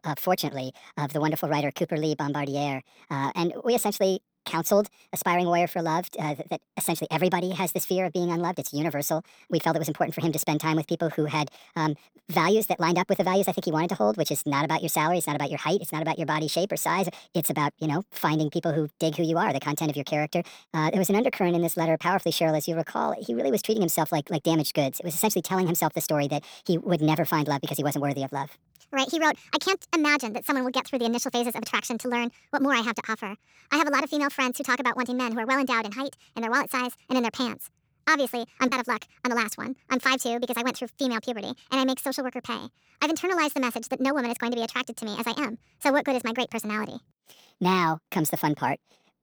of fortunately of the wonderful writer cooper lee bombardier uh, and we essentially counseled aspiring warrior for love uh, that, that essentially everybody has this fear of being unloved it's universal we felt it was important for him to spend time with people who had um, values that lined up with the values i think he wanted to hold which is not about your salary it's not about your height it's not about your body shape or size it's about you know finding people who dig who you are the content of your character uh, there was an undercurrent in this letter, powerfully, Cheryl. As you recall, he really was treating himself like, like damaged goods. It was essentially telling himself the story that he would never find love because he wasn't worthy of love. Right. He wrote I can't imagine that someone will get through the initial phases of attraction to learn what more I have to offer. I have a lot of female friends who talk about wanting men who are well endowed in height, in their wallet size, and in their pants. Obviously, I'm bad of luck on the last one i'm five two because i went through female puberty and i make social worker pay i've internalized the message that no woman is going to be attracted to me as i am so what good is my great personality. now comes the fun part